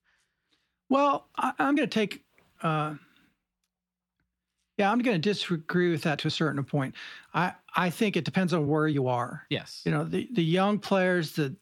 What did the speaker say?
well I, i'm going to take uh, yeah i'm going to disagree with that to a certain point I, I think it depends on where you are yes you know the, the young players the,